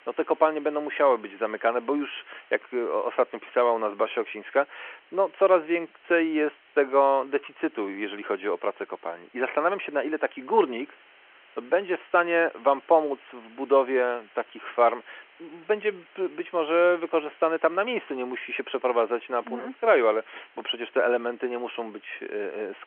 no, te kopalnie będą musiały być zamykane, bo już jak ostatnio pisała u nas Basia Oksińska, no, coraz więcej jest tego deficytu, jeżeli chodzi o pracę kopalni. I zastanawiam się, na ile taki górnik, będzie w stanie Wam pomóc w budowie takich farm. Będzie być może wykorzystany tam na miejscu, nie musi się przeprowadzać na północ kraju, bo przecież te elementy nie muszą być